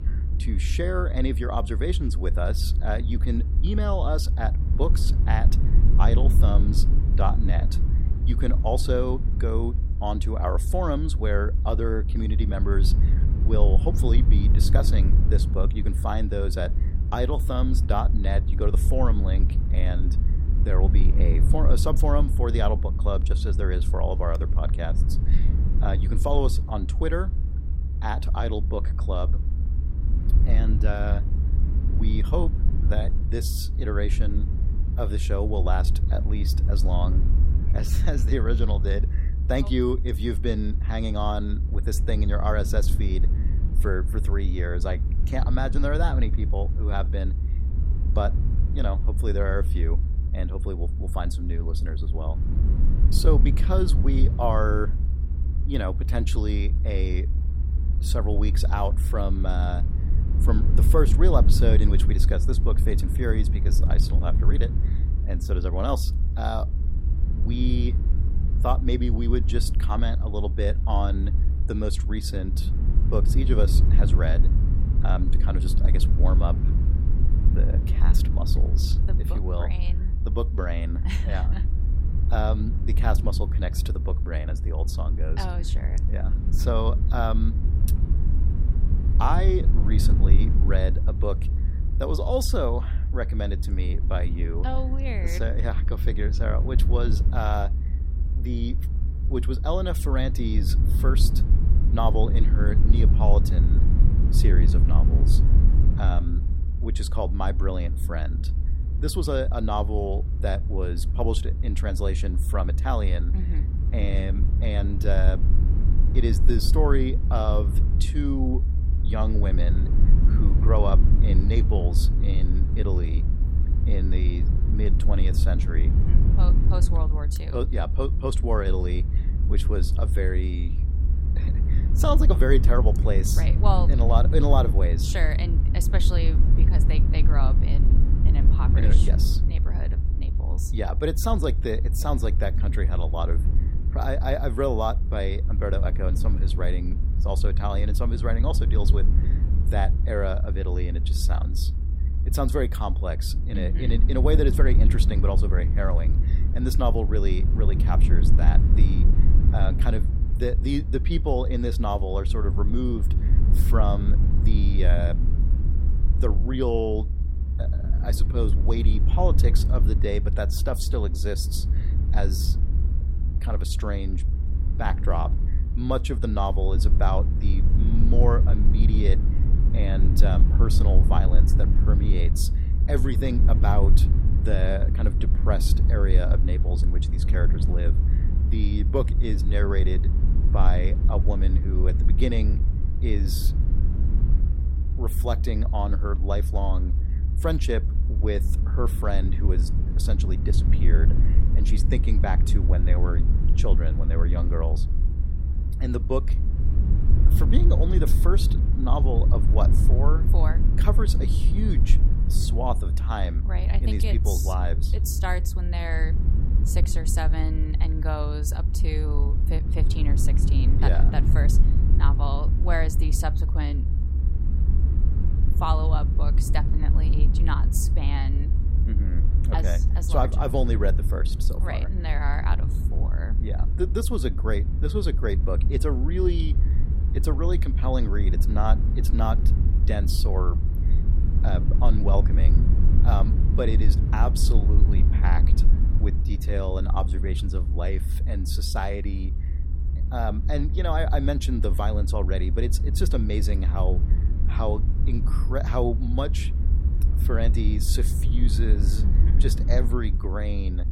to share any of your observations with us, uh, you can email us at books at idlethumbs.net. You can also go onto our forums where other community members will hopefully be discussing this book. You can find those at idlethumbs.net. You go to the forum link and there will be a, forum, a subforum for the idle book club just as there is for all of our other podcasts. Uh, you can follow us on twitter at idle book club. and uh, we hope that this iteration of the show will last at least as long mm-hmm. as, as the original did. thank oh. you. if you've been hanging on with this thing in your rss feed for, for three years, i can't imagine there are that many people who have been. but, you know, hopefully there are a few. And hopefully, we'll we'll find some new listeners as well. So, because we are, you know, potentially a several weeks out from uh, from the first real episode in which we discuss this book, Fates and Furies, because I still have to read it, and so does everyone else. Uh, we thought maybe we would just comment a little bit on the most recent books each of us has read um, to kind of just, I guess, warm up the cast muscles, the if book you will, brain. the book brain. Yeah. um, the cast muscle connects to the book brain as the old song goes. Oh, sure. Yeah. So, um, I recently read a book that was also recommended to me by you. Oh, weird. So, yeah. Go figure Sarah, which was, uh, the, which was Elena Ferranti's first novel in her Neapolitan series of novels. Um, which is called My Brilliant Friend. This was a, a novel that was published in translation from Italian. Mm-hmm. And, and uh, it is the story of two young women who grow up in Naples in Italy in the mid-20th century. Mm-hmm. Po- Post-World War II. Po- yeah, po- post-war Italy, which was a very... sounds like a very terrible place right. well, in a lot in a lot of ways. Sure, and especially because they they grew up in an impoverished in a, yes. neighborhood of Naples. Yeah, but it sounds like the it sounds like that country had a lot of I have read a lot by Umberto Eco and some of his writing he's also Italian and some of his writing also deals with that era of Italy and it just sounds it sounds very complex in, mm-hmm. a, in a in a way that is very interesting but also very harrowing. And this novel really really captures that the uh, kind of the, the, the people in this novel are sort of removed from the, uh, the real, uh, I suppose, weighty politics of the day, but that stuff still exists as kind of a strange backdrop. Much of the novel is about the more immediate and um, personal violence that permeates everything about the kind of depressed area of Naples in which these characters live. The book is narrated by a woman who at the beginning is reflecting on her lifelong friendship with her friend who has essentially disappeared and she's thinking back to when they were children when they were young girls. And the book for being only the first novel of what four four covers a huge swath of time right. I in think these it's, people's lives. It starts when they're six or seven and goes up to f- 15 or 16 that, yeah. that first novel whereas the subsequent follow-up books definitely do not span mm-hmm. okay as, as so I've, I've only read the first so right, far. right and there are out of four yeah Th- this was a great this was a great book. It's a really it's a really compelling read. it's not it's not dense or uh, unwelcoming um, but it is absolutely packed. With detail and observations of life and society, um, and you know, I, I mentioned the violence already, but it's it's just amazing how how incre how much Ferranti suffuses mm-hmm. just every grain